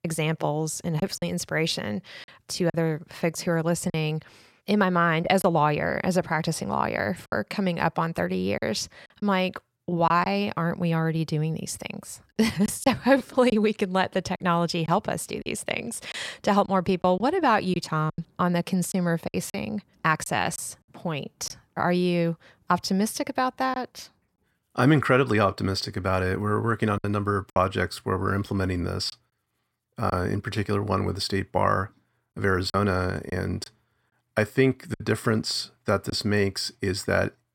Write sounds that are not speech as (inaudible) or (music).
examples and hopefully inspiration to other folks who are listening, in my mind, as a lawyer, as a practicing lawyer for coming up on 30 years, I'm like, why aren't we already doing these things? (laughs) so, hopefully, we can let the technology help us do these things to help more people. What about you, Tom, on the consumer facing access point? Are you optimistic about that? I'm incredibly optimistic about it. We're working on a number of projects where we're implementing this, uh, in particular, one with the State Bar of Arizona. And I think the difference that this makes is that